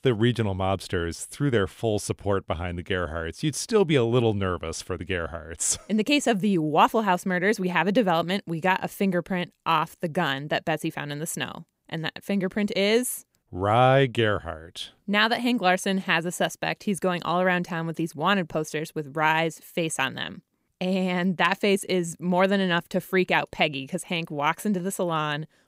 the regional mobsters threw their full support behind the Gerhards, you'd still be a little nervous for the Gerhards. In the case of the Waffle House murders, we have a development. We got a fingerprint off the gun that Betsy found in the snow. And that fingerprint is. Rye Gerhardt. Now that Hank Larson has a suspect, he's going all around town with these wanted posters with Rye's face on them. And that face is more than enough to freak out Peggy because Hank walks into the salon